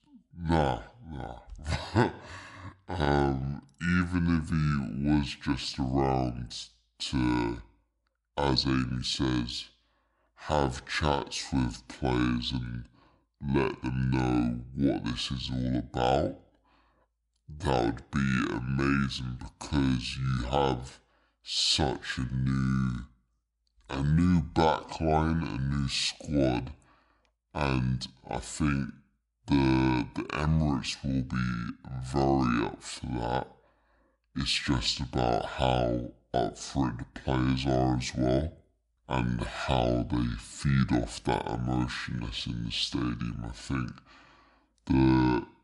Nah, nah. um, even if he was just around to, as Amy says, have chats with players and let them know what this is all about, that would be amazing. Because you have such a new, a new backline, a new squad, and I think the the Emirates will be very up for that. It's just about how up for it the players are as well, and how they feed off that emotion that's in the stadium. I think the.